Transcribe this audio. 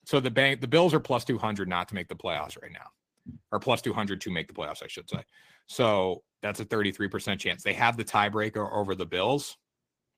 so the bank the Bills are plus two hundred not to make the playoffs right now, or plus two hundred to make the playoffs, I should say. So that's a thirty three percent chance. They have the tiebreaker over the Bills,